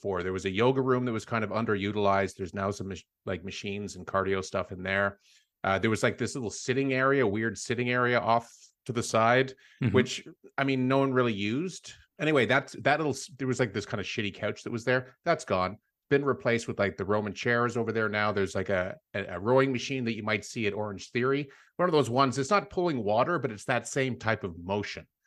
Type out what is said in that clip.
There was a yoga room that was kind of underutilized. There's now some mach- like machines and cardio stuff in there. Uh, there was like this little sitting area, weird sitting area off to the side, mm-hmm. which I mean, no one really used anyway. That's that little. There was like this kind of shitty couch that was there. That's gone been replaced with like the roman chairs over there now there's like a, a, a rowing machine that you might see at orange theory one of those ones it's not pulling water but it's that same type of motion